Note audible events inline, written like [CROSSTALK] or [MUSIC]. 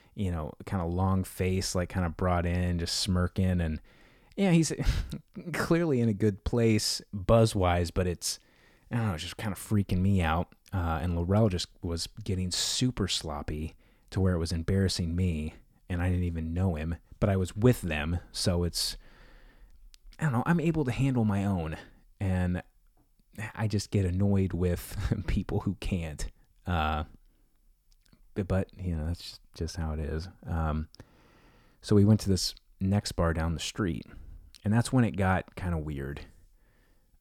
you know, kind of long face like kind of brought in, just smirking. And yeah, he's [LAUGHS] clearly in a good place, buzz wise, but it's, I don't know, just kind of freaking me out. Uh, and Laurel just was getting super sloppy to where it was embarrassing me and i didn't even know him but i was with them so it's i don't know i'm able to handle my own and i just get annoyed with people who can't uh, but, but you know that's just how it is um, so we went to this next bar down the street and that's when it got kind of weird